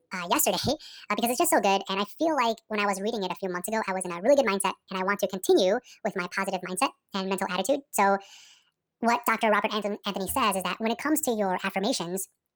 uh, yesterday uh, because it's just so good. And I feel like when I was reading it a few months ago, I was in a really good mindset. And I want to continue with my positive mindset and mental attitude. So, what Dr. Robert Anthony says is that when it comes to your affirmations,